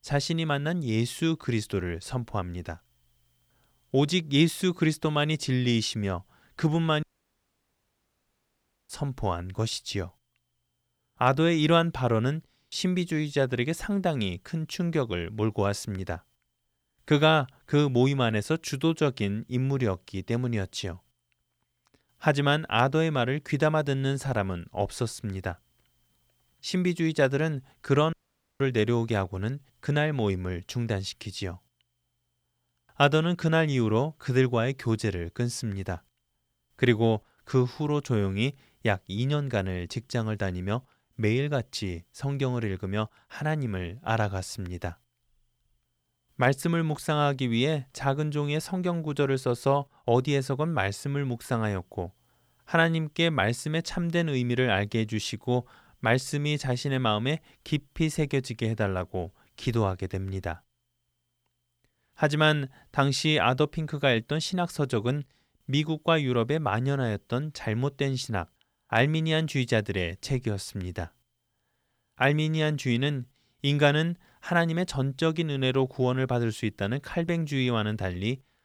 자신이 만난 예수 그리스도를 선포합니다. 오직 예수 그리스도만이 진리이시며 그분만이 선포한 것이지요. 아더의 이러한 발언은 신비주의자들에게 상당히 큰 충격을 몰고 왔습니다. 그가 그 모임 안에서 주도적인 인물이었기 때문이었지요. 하지만 아더의 말을 귀담아 듣는 사람은 없었습니다. 신비주의자들은 그런 아더를 내려오게 하고는 그날 모임을 중단시키지요. 아더는 그날 이후로 그들과의 교제를 끊습니다. 그리고 그 후로 조용히 약 2년간을 직장을 다니며 매일같이 성경을 읽으며 하나님을 알아갔습니다. 말씀을 묵상하기 위해 작은 종이의 성경구절을 써서 어디에서건 말씀을 묵상하였고 하나님께 말씀의 참된 의미를 알게 해주시고 말씀이 자신의 마음에 깊이 새겨지게 해달라고 기도하게 됩니다. 하지만 당시 아더핑크가 읽던 신학서적은 미국과 유럽에 만연하였던 잘못된 신학, 알미니안 주의자들의 책이었습니다. 알미니안 주의는 인간은 하나님의 전적인 은혜로 구원을 받을 수 있다는 칼뱅주의와는 달리